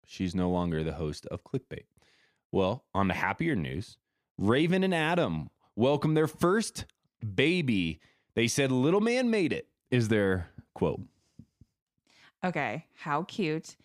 she's no longer the host of clickbait well on the happier news raven and adam welcome their first baby they said little man made it is their quote okay how cute